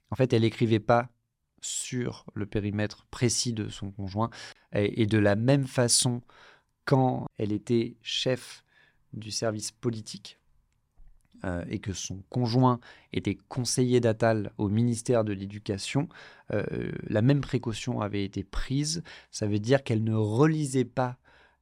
En fait, elle n'écrivait pas sur le périmètre précis de son conjoint, et de la même façon quand elle était chef du service politique. Euh, et que son conjoint était conseiller d'atal au ministère de l'éducation, euh, la même précaution avait été prise. Ça veut dire qu'elle ne relisait pas